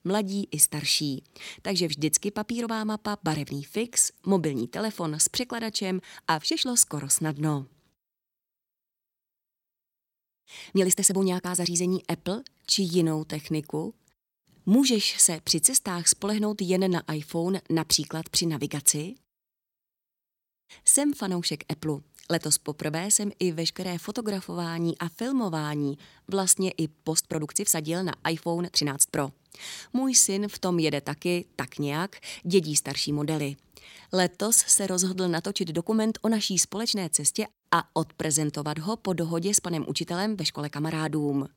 mladí i starší. Takže vždycky papírová mapa, barevný fix, mobilní telefon s překladačem a vše šlo skoro snadno. Měli jste sebou nějaká zařízení Apple či jinou techniku? Můžeš se při cestách spolehnout jen na iPhone, například při navigaci? Jsem fanoušek Apple. Letos poprvé jsem i veškeré fotografování a filmování, vlastně i postprodukci, vsadil na iPhone 13 Pro. Můj syn v tom jede taky, tak nějak, dědí starší modely. Letos se rozhodl natočit dokument o naší společné cestě a odprezentovat ho po dohodě s panem učitelem ve škole kamarádům.